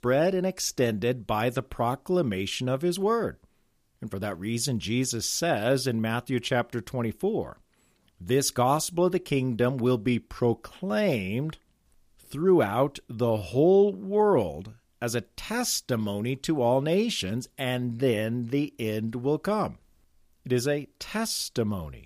and extended by the proclamation of His word. And for that reason, Jesus says in Matthew chapter 24, This gospel of the kingdom will be proclaimed throughout the whole world as a testimony to all nations, and then the end will come. It is a testimony.